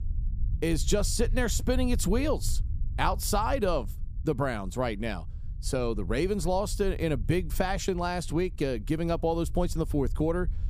is just sitting there spinning its wheels outside of the Browns right now. So the Ravens lost it in a big fashion last week, uh, giving up all those points in the fourth quarter